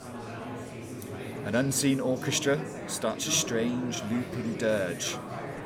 An unseen orchestra starts a strange looping dirge,